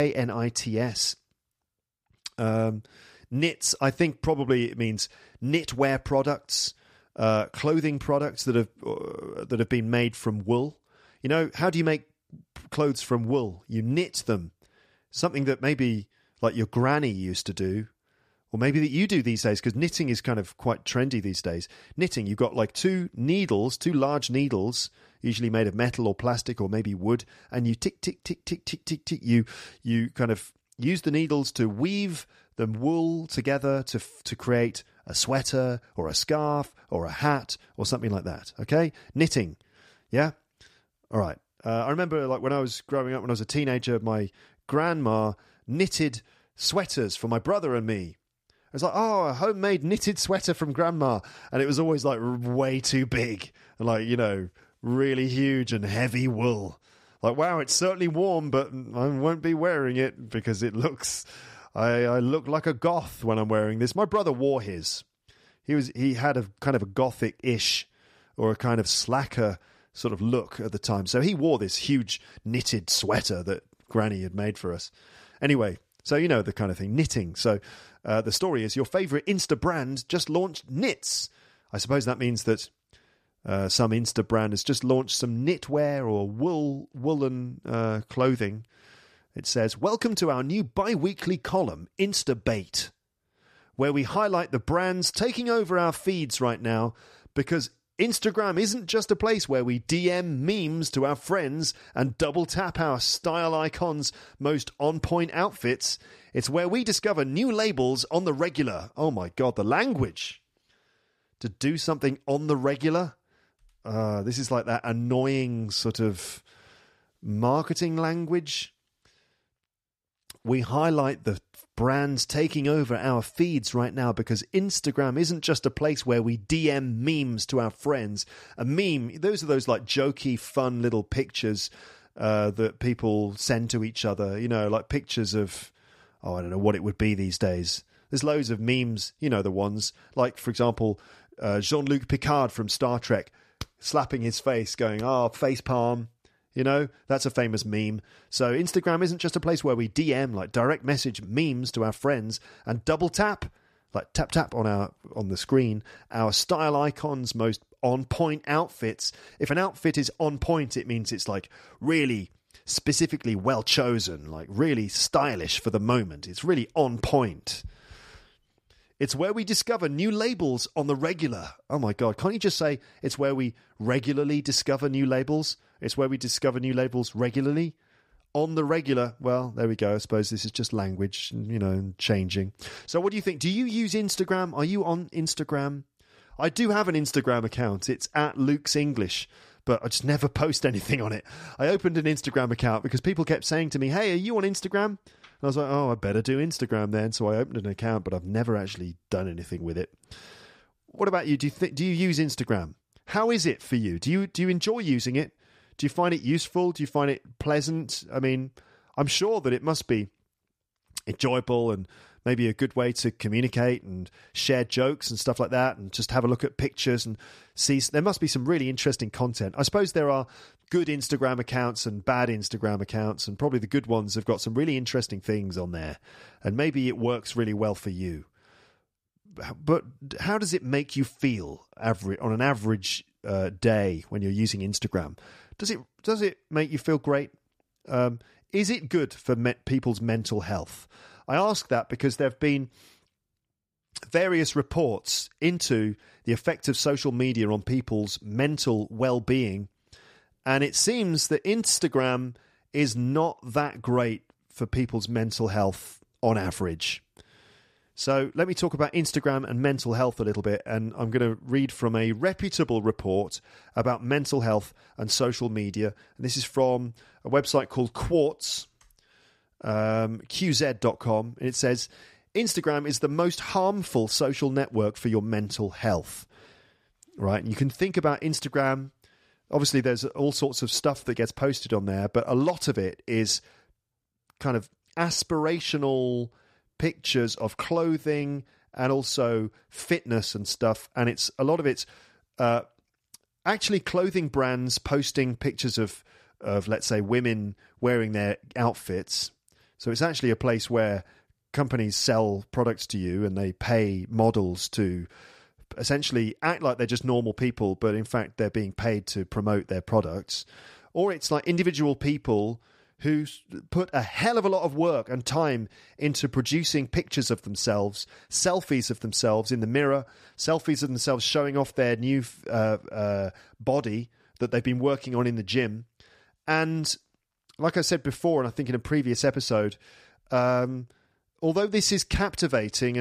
N I T S. Um, knits, I think probably it means knitwear products. Uh, clothing products that have uh, that have been made from wool. You know how do you make p- clothes from wool? You knit them. Something that maybe like your granny used to do, or maybe that you do these days because knitting is kind of quite trendy these days. Knitting, you've got like two needles, two large needles, usually made of metal or plastic or maybe wood, and you tick tick tick tick tick tick tick. tick. You you kind of use the needles to weave the wool together to f- to create a sweater or a scarf or a hat or something like that okay knitting yeah all right uh, i remember like when i was growing up when i was a teenager my grandma knitted sweaters for my brother and me I was like oh a homemade knitted sweater from grandma and it was always like r- way too big and, like you know really huge and heavy wool like wow it's certainly warm but i won't be wearing it because it looks I, I look like a goth when I'm wearing this. My brother wore his; he was he had a kind of a gothic-ish or a kind of slacker sort of look at the time, so he wore this huge knitted sweater that Granny had made for us. Anyway, so you know the kind of thing knitting. So uh, the story is your favorite Insta brand just launched knits. I suppose that means that uh, some Insta brand has just launched some knitwear or wool woolen uh, clothing it says, welcome to our new bi-weekly column, instabait, where we highlight the brands taking over our feeds right now, because instagram isn't just a place where we dm memes to our friends and double tap our style icon's most on-point outfits. it's where we discover new labels on the regular. oh my god, the language. to do something on the regular. Uh, this is like that annoying sort of marketing language. We highlight the brands taking over our feeds right now because Instagram isn't just a place where we DM memes to our friends. A meme, those are those like jokey, fun little pictures uh, that people send to each other. You know, like pictures of, oh, I don't know what it would be these days. There's loads of memes. You know, the ones like, for example, uh, Jean Luc Picard from Star Trek slapping his face going, oh, face palm you know that's a famous meme so instagram isn't just a place where we dm like direct message memes to our friends and double tap like tap tap on our on the screen our style icons most on point outfits if an outfit is on point it means it's like really specifically well chosen like really stylish for the moment it's really on point it's where we discover new labels on the regular oh my god can't you just say it's where we regularly discover new labels it's where we discover new labels regularly, on the regular. Well, there we go. I suppose this is just language, you know, changing. So, what do you think? Do you use Instagram? Are you on Instagram? I do have an Instagram account. It's at Luke's English, but I just never post anything on it. I opened an Instagram account because people kept saying to me, "Hey, are you on Instagram?" And I was like, "Oh, I better do Instagram then." So I opened an account, but I've never actually done anything with it. What about you? Do you th- do you use Instagram? How is it for you? Do you do you enjoy using it? Do you find it useful? Do you find it pleasant? I mean, I'm sure that it must be enjoyable and maybe a good way to communicate and share jokes and stuff like that and just have a look at pictures and see. There must be some really interesting content. I suppose there are good Instagram accounts and bad Instagram accounts, and probably the good ones have got some really interesting things on there. And maybe it works really well for you. But how does it make you feel on an average? Uh, day when you're using Instagram does it does it make you feel great? Um, is it good for me- people's mental health I ask that because there have been various reports into the effect of social media on people's mental well-being and it seems that Instagram is not that great for people's mental health on average so let me talk about instagram and mental health a little bit and i'm going to read from a reputable report about mental health and social media and this is from a website called quartz um, qz.com and it says instagram is the most harmful social network for your mental health right and you can think about instagram obviously there's all sorts of stuff that gets posted on there but a lot of it is kind of aspirational Pictures of clothing and also fitness and stuff, and it's a lot of it's uh, actually clothing brands posting pictures of of let's say women wearing their outfits. So it's actually a place where companies sell products to you, and they pay models to essentially act like they're just normal people, but in fact they're being paid to promote their products, or it's like individual people. Who put a hell of a lot of work and time into producing pictures of themselves, selfies of themselves in the mirror, selfies of themselves showing off their new uh, uh, body that they've been working on in the gym? And like I said before, and I think in a previous episode, um, although this is captivating